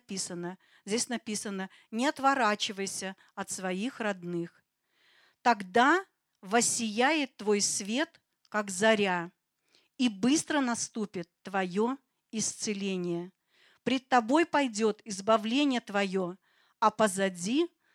Здесь написано, не отворачивайся от своих родных. Тогда воссияет твой свет, как заря, и быстро наступит твое исцеление. Пред тобой пойдет избавление твое, а позади